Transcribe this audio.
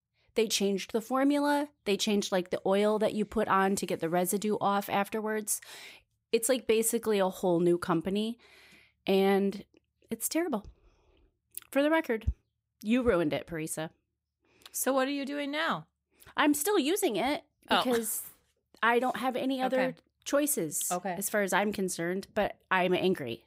They changed the formula. They changed like the oil that you put on to get the residue off afterwards. It's like basically a whole new company. And it's terrible. For the record, you ruined it, Parisa. So, what are you doing now? I'm still using it because oh. I don't have any other okay. choices okay. as far as I'm concerned, but I'm angry